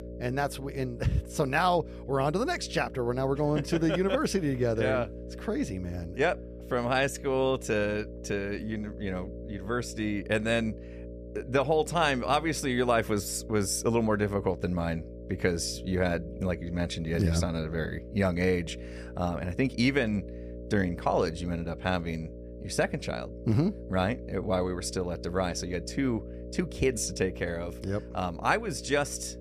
And that's w- and so now we're on to the next chapter. where now we're going to the university together. Yeah. It's crazy, man. Yep. From high school to to you know university, and then the whole time, obviously your life was was a little more difficult than mine because you had, like you mentioned, you had yeah. your son at a very young age, um, and I think even during college you ended up having your second child, mm-hmm. right? It, while we were still at DeVry, so you had two two kids to take care of. Yep. Um, I was just